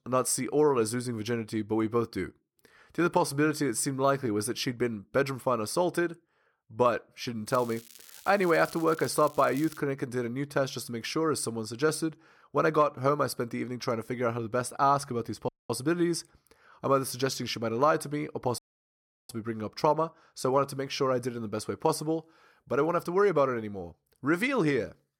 not see oral as losing virginity but we both do the other possibility it seemed likely was that she'd been bedroom fine assaulted but she didn't tell me anyway after work i stopped by a youth clinic and did a new test just to make sure as someone suggested when i got home i spent the evening trying to figure out how to best ask about these possibilities i'm either suggesting she might have lied to me or possibly bringing up trauma so i wanted to make sure i did it in the best way possible but i won't have to worry about it anymore reveal here